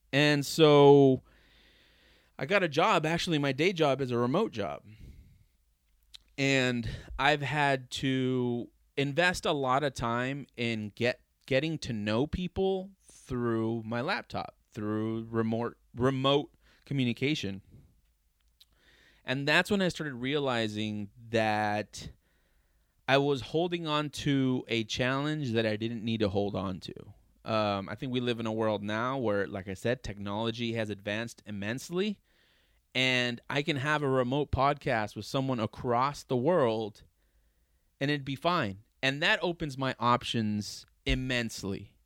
And so I got a job. Actually, my day job is a remote job. And I've had to invest a lot of time in get, getting to know people through my laptop, through remote, remote communication. And that's when I started realizing that I was holding on to a challenge that I didn't need to hold on to. Um, I think we live in a world now where, like I said, technology has advanced immensely, and I can have a remote podcast with someone across the world and it'd be fine. And that opens my options immensely